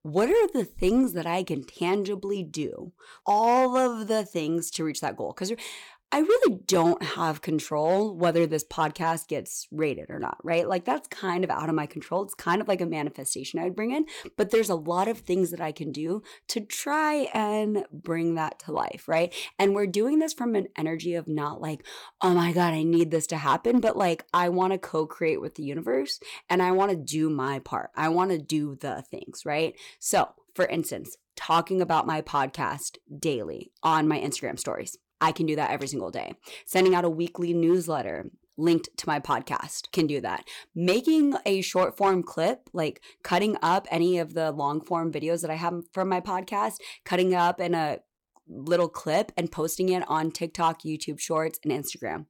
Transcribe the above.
what are the things that i can tangibly do all of the things to reach that goal cuz I really don't have control whether this podcast gets rated or not, right? Like, that's kind of out of my control. It's kind of like a manifestation I'd bring in, but there's a lot of things that I can do to try and bring that to life, right? And we're doing this from an energy of not like, oh my God, I need this to happen, but like, I wanna co create with the universe and I wanna do my part. I wanna do the things, right? So, for instance, talking about my podcast daily on my Instagram stories. I can do that every single day. Sending out a weekly newsletter linked to my podcast can do that. Making a short form clip, like cutting up any of the long form videos that I have from my podcast, cutting up in a little clip and posting it on TikTok, YouTube Shorts, and Instagram